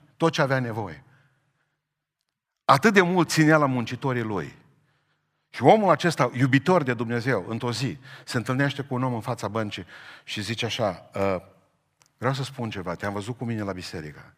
Tot ce avea nevoie. Atât de mult ținea la muncitorii lui. Și omul acesta, iubitor de Dumnezeu, într-o zi, se întâlnește cu un om în fața băncii și zice așa, vreau să spun ceva, te-am văzut cu mine la biserică.